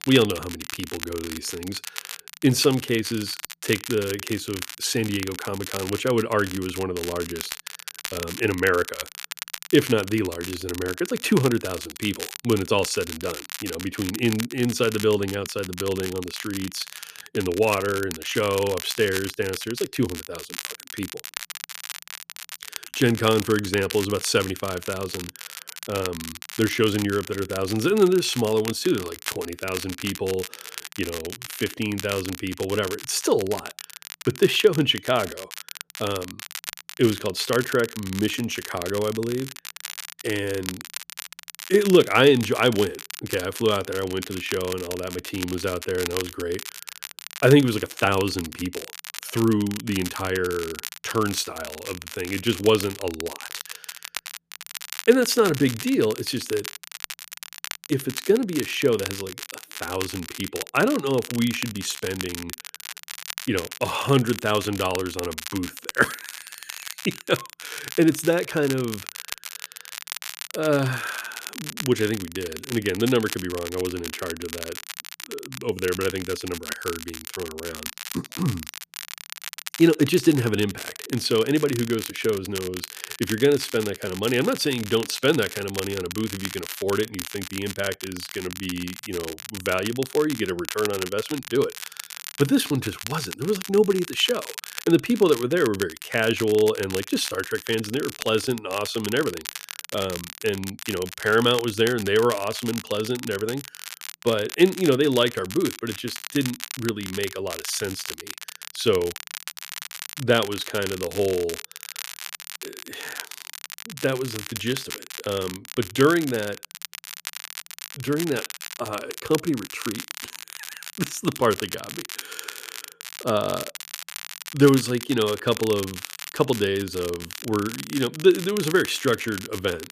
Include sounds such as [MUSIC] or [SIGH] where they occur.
We all know how many people go to these things. In some cases, take the case of San Diego Comic-Con, which I would argue is one of the largest um, in America, if not the largest in America. It's like two hundred thousand people when it's all said and done, you know, between in inside the building, outside the building, on the streets, in the water, in the show, upstairs, downstairs, like two hundred thousand fucking people. Gen Con, for example, is about 75,000. Um, there's shows in Europe that are thousands. And then there's smaller ones too. They're like 20,000 people, you know, 15,000 people, whatever. It's still a lot. But this show in Chicago, um, it was called Star Trek Mission Chicago, I believe. And it look, I enjoy. I went. Okay. I flew out there. I went to the show and all that. My team was out there and that was great. I think it was like a thousand people through the entire. Turnstile of the thing, it just wasn't a lot, and that's not a big deal. It's just that if it's going to be a show that has like a thousand people, I don't know if we should be spending, you know, a hundred thousand dollars on a booth there. [LAUGHS] you know, and it's that kind of, uh, which I think we did. And again, the number could be wrong. I wasn't in charge of that uh, over there, but I think that's the number I heard being thrown around. [CLEARS THROAT] you know it just didn't have an impact and so anybody who goes to shows knows if you're going to spend that kind of money i'm not saying don't spend that kind of money on a booth if you can afford it and you think the impact is going to be you know valuable for you get a return on investment do it but this one just wasn't there was like nobody at the show and the people that were there were very casual and like just star trek fans and they were pleasant and awesome and everything um and you know paramount was there and they were awesome and pleasant and everything but and you know they liked our booth but it just didn't really make a lot of sense to me so that was kind of the whole uh, that was like the gist of it um but during that during that uh company retreat [LAUGHS] this is the part that got me uh there was like you know a couple of couple days of where, you know th- there was a very structured event